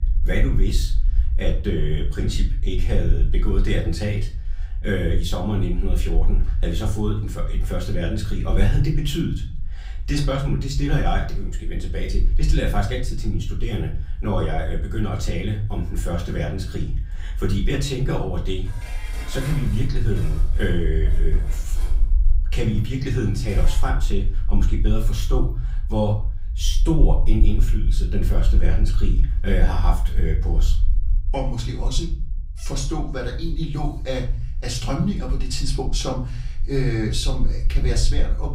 hvad nu hvis, at øh, Princip ikke havde begået det attentat, øh, i sommeren 1914, havde vi så fået en, for, en, første verdenskrig, og hvad havde det betydet? Det spørgsmål, det stiller jeg, og det kan vi måske vende tilbage til, det stiller jeg faktisk altid til mine studerende, når jeg øh, begynder at tale om den første verdenskrig. Fordi ved at tænke over det, så kan vi, i virkeligheden, øh, f- kan vi i virkeligheden tale os frem til og måske bedre forstå, hvor stor en indflydelse den første verdenskrig øh, har haft øh, på os. Og måske også forstå, hvad der egentlig lå af af strømninger på det tidspunkt, som, øh, som kan være svært at,